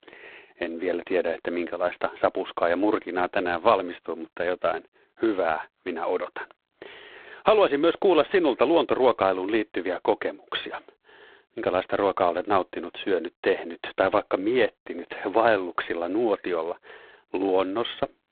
En vielä tiedä, että minkälaista sapuskaa ja murkinaa tänään valmistuu, mutta jotain hyvää minä odotan. Haluaisin myös kuulla sinulta luontoruokailuun liittyviä kokemuksia. Minkälaista ruokaa olet nauttinut, syönyt, tehnyt tai vaikka miettinyt vaelluksilla, nuotiolla, luonnossa,